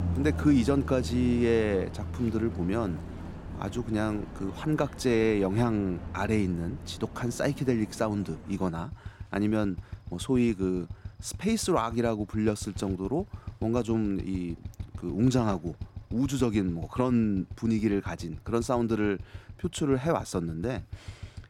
그런데 그 이전까지의 작품들을 보면 아주 그냥 그 환각제의 영향 아래 있는 지독한 사이키델릭 사운드이거나. 아니면, 뭐, 소위 그, 스페이스 락이라고 불렸을 정도로 뭔가 좀 이, 그, 웅장하고 우주적인 뭐 그런 분위기를 가진 그런 사운드를 표출을 해왔었는데